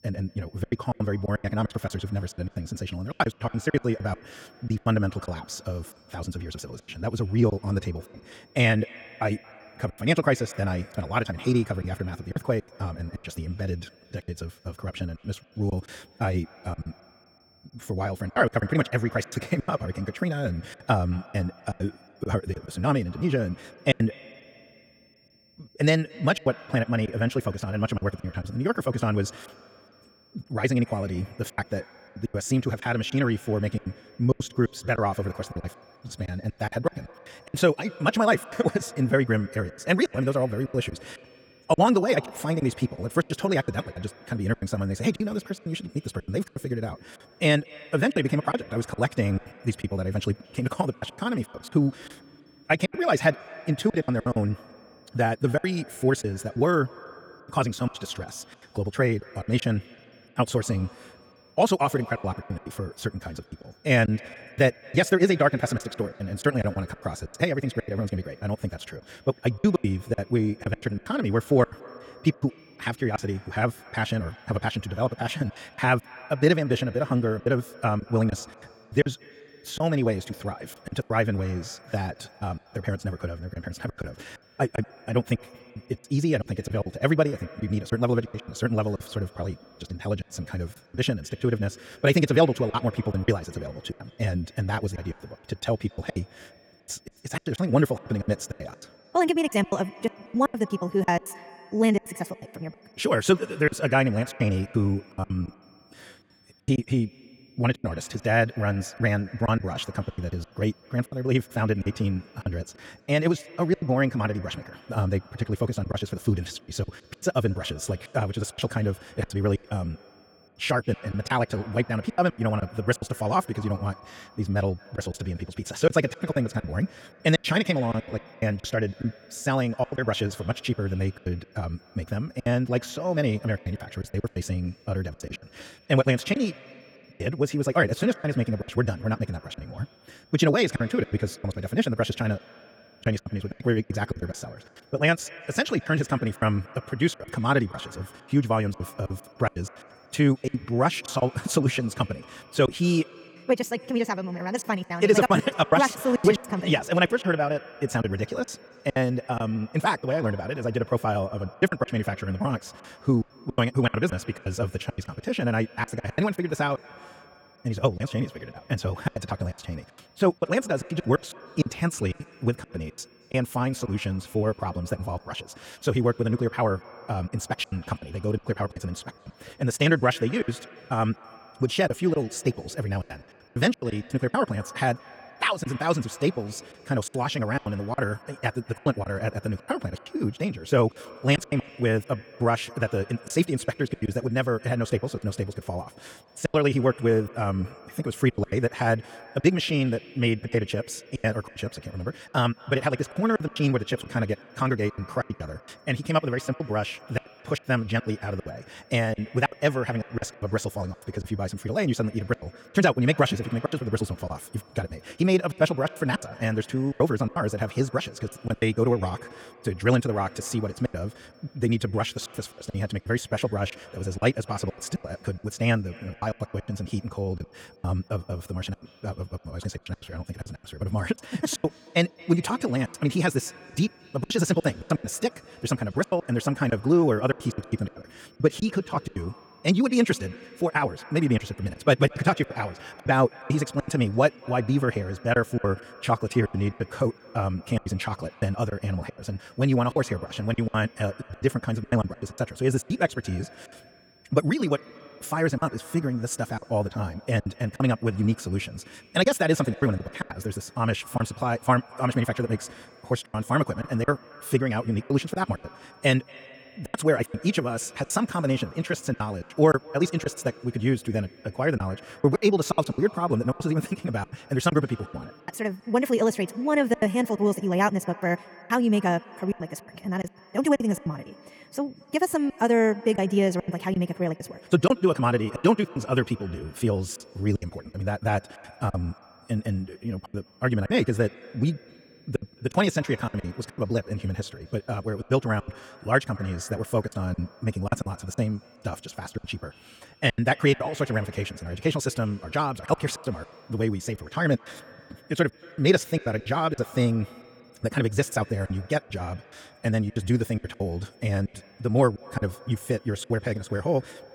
And, and, you know, very calm, very boring economics professors who've never said anything sensational in their lives were talking seriously about the fundamental collapse of thousands of years of civilization. That was a real on-the-table thing. And I covered the financial crisis. Then I spent a lot of time in Haiti covering the aftermath of the earthquake um, and and just the embedded decades of, of corruption and misrule. I um, – for a while, for NPR, I was covering pretty much every crisis that came up: Hurricane Katrina and um, and uh, the the tsunami in Indonesia and and and then much of what Planet Money eventually focused on, and much of my work at the New York Times and the New Yorker focused on, was rising inequality, the fact that the U.S. seemed to have had a machinery for making most groups better off over the course of their life span and that that had broken and so I much of my life was in very grim areas and real I mean those are all very real issues along the way I kept finding these people at first just totally accidentally I'd just kind of be interviewing someone and they say hey do you know this person you should meet this person they've kind of figured it out and eventually it became a project I was collecting these people that I eventually, Came to call the passion economy folks, who I came to realize had intuited on their own that the very forces that were causing so much distress global trade, automation, outsourcing also offered incredible opportunity for certain kinds of people and that. Yes, there is a dark and pessimistic story, and, and certainly I don't want to come across as, hey, everything's great, everyone's going to be great. I don't think that's true. But I do believe that we have entered an economy where, for people who have curiosity, who have passion, or have a passion to develop a passion, have a bit of ambition, a bit of hunger, a bit of um, willingness, there's so many ways to thrive, and to thrive in ways that um, their parents never could have, and their grandparents never could have. I, I, I, don't think it's easy. I don't think it's available to everybody. I think you need a certain level of education, a certain level of sort of probably just intelligence and kind of ambition and stick-to-itiveness. But I think it's available to a lot more people than realize it's available to them. And and that was the idea of the book to tell people, hey. It's, it, it's actually there's something wonderful happening amidst the chaos. Well, and give me an example of just one of the people who has landed a successful life from your book. Sure. So th- th- there's a guy named Lance Cheney who um, he he wanted to be an artist. His dad runs ran Braun Brush, the company that his great grandfather, I believe, founded in the 1800s, and it was a really boring commodity brush maker um, they particularly focused on brushes for the food industry so pizza oven brushes like uh, which is a special kind of it has to be really um, sharp and, and metallic to wipe down a pizza oven but you don't want a, the bristles to fall off because you don't want these metal bristles to be in people's pizza so it's like a technical thing but it's kind of boring and then china came along like and just started selling all their brushes for much cheaper than they could um, make them and like so many American manufacturers they were facing utter devastation and what Lance Cheney did was he was like all right as soon as China's making a brush we're done we're not making that brush anymore which in a way is counterintuitive because almost by definition the brushes China Chinese companies would make were exactly their best sellers but Lance, Essentially turned his company from a producer of commodity brushes, of huge volumes of, of brushes, to a brush sol- solutions company. So he Wait, just like can we just have a moment around? That's funny sounding. It is like a, a b- fun a brush brush solutions which, company. Yes. And when I first heard about it, it sounded ridiculous. And um, in fact, the way I learned about it is I did a profile of a different brush manufacturer in the Bronx, who was going, who went out of business because of the Chinese competition. And I asked the guy, "Has anyone figured this out?" And he said, "Oh, Lance Cheney has figured it out." And so I had to talk to Lance Cheney. So what Lance does is he just works intensely with companies. And find solutions for problems that involve brushes. So he worked with a nuclear power um, inspection company. They go to nuclear power plants and inspect them. And the standard brush they used um, would shed a few little staples every now and then. But eventually, these nuclear power plants had thousands and thousands of staples. Kind of sloshing around in the water at the, the coolant water at, at the nuclear power plant, a huge danger. So Lance came up with a brush that the in safety inspectors could use that would never, it had no staples, so no staples could fall off. Similarly, he worked with, um, I think it was Frito Lay that had a big machine that made potato chips and or corn chips, I can't remember. Um, but it had like this corner of the machine where the chips would kind of get congregate and crush each other. And he came up with a very simple brush that pushed them gently out of the way and without ever having a risk of a bristle falling off. Because if you buy some Frito-Lay and you suddenly eat a bristle, turns out when you make brushes, if you can make brushes where the bristles don't fall off, you've got it made. He made a special brush for NASA. And there's two rovers on Mars that have his brushes because when they go to a rock, to drill into the rock to see what it's made of, they need to brush the surface first. And he had to make a very special brush that was as light as possible, but still could withstand the wild fluctuations and heat and cold and um, of, of the Martian atmosphere. Uh, of, of, well, I was going to say Martian atmosphere. I don't think it has an atmosphere, but of Mars. so, and when you talk to Lance, I mean, he has this deep. A brush is a simple thing. There's some kind of stick, there's some kind of bristle, and there's some kind of glue or other adhesive to keep them together. But he could talk to you and you would be interested for hours. Maybe you'd be interested for minutes, but but he could talk to you for hours about I mean he's explained to me what why beaver hair is better for chocolatiers who need to coat um, candies and chocolate than other animal hairs and when you want a horsehair brush and when you want uh, the different kinds of nylon brushes etc so he has this deep expertise but really what fires him up is figuring this stuff out all the time and and coming up with unique solutions and i guess that is something everyone in the book has there's this amish farm supply farm amish manufacturer that makes horse-drawn farm equipment and they're Figuring out unique solutions for that market. And that's where I think each of us has some combination of interests and knowledge, or at least interests that we could use to then a- acquire the knowledge, where we're able to solve some weird problem that no one else is even thinking about. And there's some group of people who want it. That sort of wonderfully illustrates one of the handful of rules that you lay out in this book for how you make a career like this work. And that is like, don't do anything that's a commodity. So, give us some other big ideas around like how you make a career like this work. So, don't do a commodity, and don't do things other people do. Feels really important. I mean, that that, um, and and you know, part of the argument I make is that we, the the twentieth century economy was kind of a blip in human history, but uh, where it was built around large companies that were focused on. Making lots and lots of the same stuff, just faster and cheaper, and that created all sorts of ramifications in our educational system, our jobs, our healthcare system, our the way we save for retirement. It sort of made us think about a job as a thing that kind of exists out there, and you get a job, and then you just do the thing you're told, and the more kind of you fit, you're a square peg in a square hole.